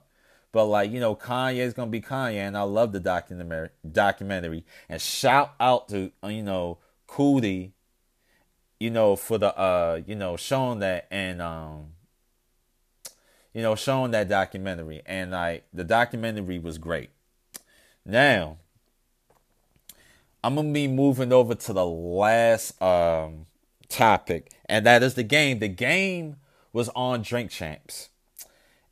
But, like, you know, Kanye's going to be Kanye. And I love the docu- documentary. And shout out to, you know, Cootie, you know, for the, uh you know, showing that. And, um, you know showing that documentary, and like the documentary was great now I'm gonna be moving over to the last um topic, and that is the game the game was on drink champs,